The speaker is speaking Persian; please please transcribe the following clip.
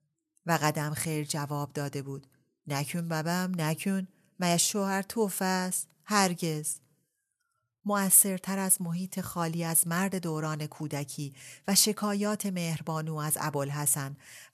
و قدم خیر جواب داده بود نکن ببم نکن من شوهر توفه است هرگز. موثرتر از محیط خالی از مرد دوران کودکی و شکایات مهربانو از ابوالحسن